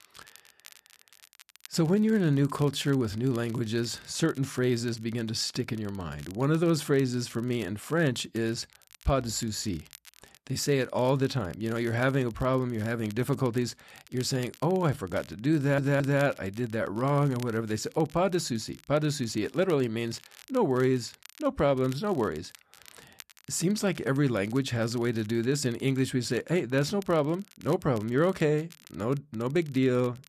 So, when you're in a new culture with new languages, certain phrases begin to stick in your mind. One of those phrases for me in French is pas de souci. They say it all the time. You know, you're having a problem. You're having difficulties. You're saying, Oh, I forgot to do that. I did that wrong or whatever. They say, Oh, pas de susi. Pas de susi. It literally means no worries, no problems, no worries. It seems like every language has a way to do this. In English, we say, Hey, that's no problem. No problem. You're okay. No, no big deal.